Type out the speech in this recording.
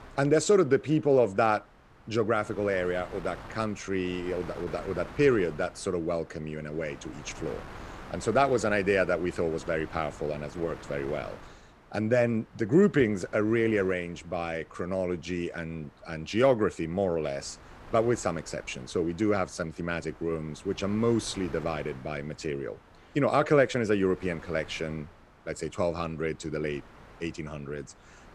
and they're sort of the people of that geographical area or that country or that, or that or that period that sort of welcome you in a way to each floor and so that was an idea that we thought was very powerful and has worked very well and then the groupings are really arranged by chronology and, and geography, more or less, but with some exceptions. So, we do have some thematic rooms which are mostly divided by material. You know, our collection is a European collection, let's say 1200 to the late 1800s,